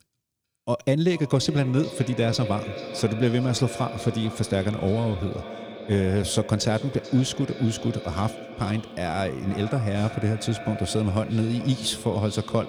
og anlægget går simpelthen ned, fordi det er så varmt, så det bliver ved med at slå fra, fordi forstærkerne overopheder. Så koncerten bliver udskudt og udskudt og Halfpint er en ældre herre på det her tidspunkt der sidder med hånden ned i is for at holde sig